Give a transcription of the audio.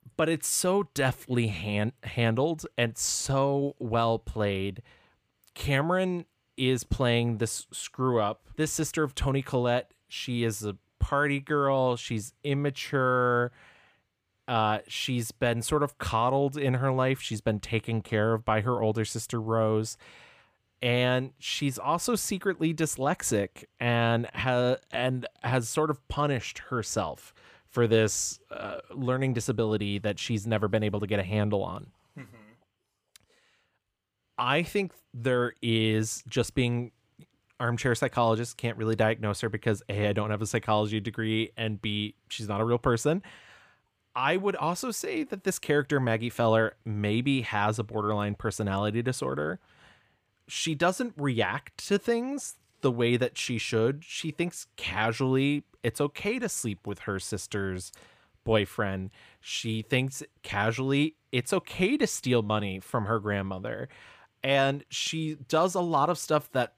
But it's so deftly han- handled and so well played. Cameron is playing this screw up. This sister of Tony Collette. She is a party girl. She's immature. Uh, she's been sort of coddled in her life. She's been taken care of by her older sister Rose and she's also secretly dyslexic and, ha- and has sort of punished herself for this uh, learning disability that she's never been able to get a handle on mm-hmm. i think there is just being armchair psychologists can't really diagnose her because a, i don't have a psychology degree and be she's not a real person i would also say that this character maggie feller maybe has a borderline personality disorder she doesn't react to things the way that she should she thinks casually it's okay to sleep with her sister's boyfriend she thinks casually it's okay to steal money from her grandmother and she does a lot of stuff that